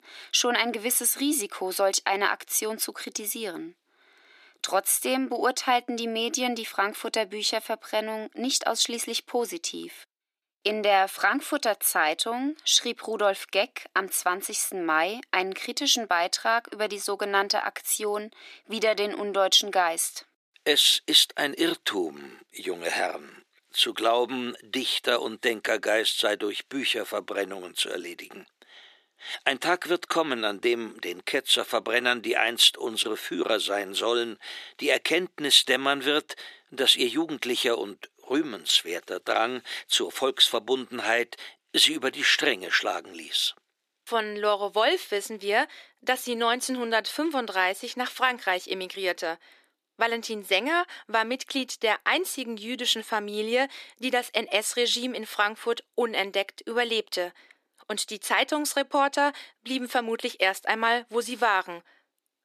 schon ein gewisses Risiko, solch eine Aktion zu kritisieren. Trotzdem beurteilten die Medien die Frankfurter Bücherverbrennung nicht ausschließlich positiv. In der Frankfurter Zeitung schrieb Rudolf Geck am 20. Mai einen kritischen Beitrag über die sogenannte Aktion Wider den undeutschen Geist. Es ist ein Irrtum, junge Herren, zu glauben, Dichter und Denkergeist sei durch Bücherverbrennungen zu erledigen. Ein Tag wird kommen, an dem den Ketzerverbrennern, die einst unsere Führer sein sollen, die Erkenntnis dämmern wird, dass ihr jugendlicher und rühmenswerter Drang zur Volksverbundenheit sie über die Stränge schlagen ließ. Von Lore Wolf wissen wir, dass sie 1935 nach Frankreich emigrierte. Valentin Sänger war Mitglied der einzigen jüdischen Familie, die das NS-Regime in Frankfurt unentdeckt überlebte. Und die Zeitungsreporter blieben vermutlich erst einmal, wo sie waren.